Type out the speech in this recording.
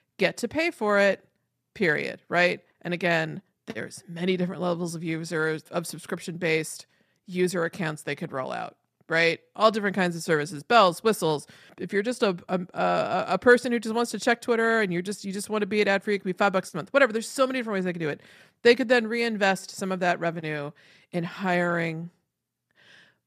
Get to pay for it, period. Right. And again, there's many different levels of users of subscription-based user accounts they could roll out, right? All different kinds of services, bells, whistles. If you're just a, a, a person who just wants to check Twitter and you just you just want to be at ad-free, it could be five bucks a month. Whatever, there's so many different ways they could do it. They could then reinvest some of that revenue in hiring